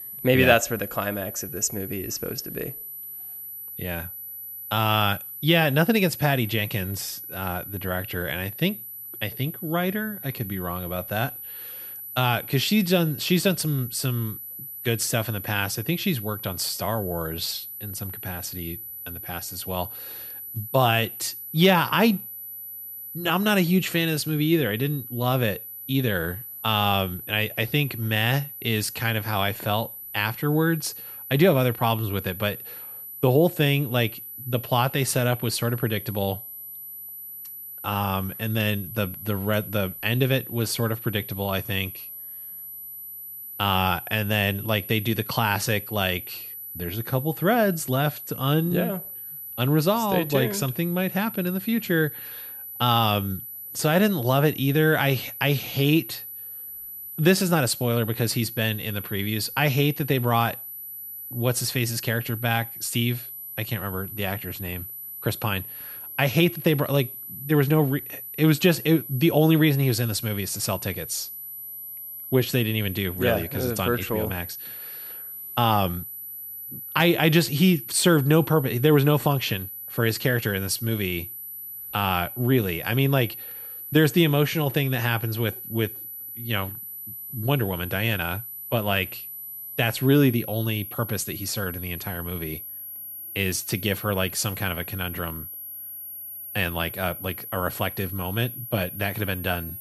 maybe yeah. that's where the climax of this movie is supposed to be. Yeah. Uh yeah, nothing against Patty Jenkins uh the director and I think I think writer, I could be wrong about that. Uh cuz she's done she's done some some good stuff in the past. I think she's worked on Star Wars in some capacity in the past as well. But yeah, I I'm not a huge fan of this movie either. I didn't love it either. Um and I I think meh is kind of how I felt afterwards. I do have other problems with it, but the whole thing like the plot they set up was sort of predictable. Um, and then the the red, the end of it was sort of predictable, I think. Uh, and then like they do the classic, like, there's a couple threads left un yeah. unresolved. Like something might happen in the future. Um, so I didn't love it either. I I hate this is not a spoiler because he's been in the previews. I hate that they brought what's his face's character back, Steve i can't remember the actor's name chris pine i hate that they brought like there was no re- it was just it, the only reason he was in this movie is to sell tickets which they didn't even do really because yeah, it's, it's on virtual. hbo max um i i just he served no purpose there was no function for his character in this movie uh really i mean like there's the emotional thing that happens with with you know wonder woman diana but like that's really the only purpose that he served in the entire movie is to give her like some kind of a conundrum and like a like a reflective moment, but that could have been done